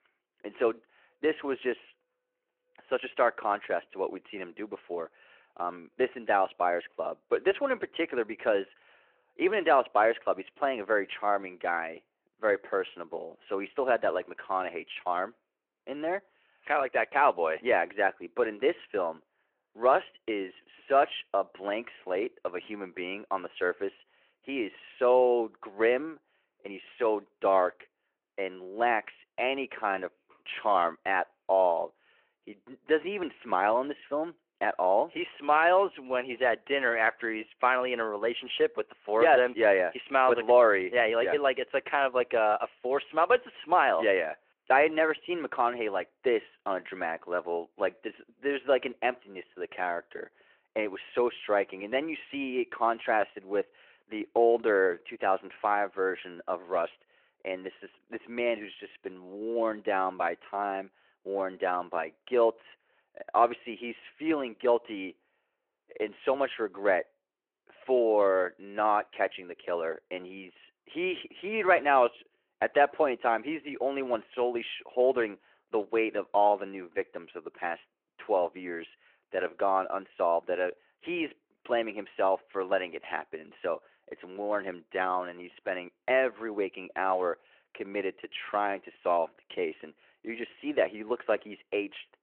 And so this was just such a stark contrast to what we'd seen him do before. Um, this in Dallas Buyers Club, but this one in particular, because even in Dallas Buyers Club, he's playing a very charming guy, very personable. So he still had that, like, McConaughey charm. In there, kind of like that cowboy. Yeah, exactly. But in this film, Rust is such a blank slate of a human being. On the surface, he is so grim and he's so dark and lacks any kind of charm at all. He does he even smile in this film at all? He smiles when he's at dinner after he's finally in a relationship with the four yes, of them. Yeah, yeah. He smiles with like, Laurie. Yeah, he like yeah. It like it's a like kind of like a, a forced smile, but it's a smile. Yeah, yeah. I had never seen McConaughey like this on a dramatic level. Like this there's like an emptiness to the character and it was so striking. And then you see it contrasted with the older 2005 version of Rust and this is this man who's just been worn down by time, worn down by guilt. Obviously he's feeling guilty and so much regret for not catching the killer and he's he he right now is at that point in time he's the only one solely holding the weight of all the new victims of the past 12 years that have gone unsolved that he's blaming himself for letting it happen so it's worn him down and he's spending every waking hour committed to trying to solve the case and you just see that he looks like he's aged